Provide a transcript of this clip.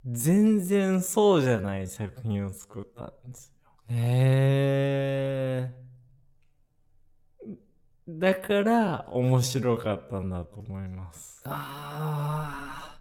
全然そうじゃない作品を作ったんですよ。へぇ。だかから面白かったんだと思いますあ